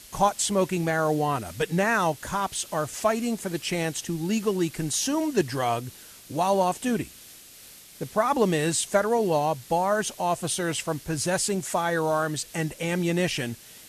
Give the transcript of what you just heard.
caught smoking marijuana, but now cops are fighting for the chance to legally consume the drug while off duty. The problem is federal law bars officers from possessing firearms and ammunition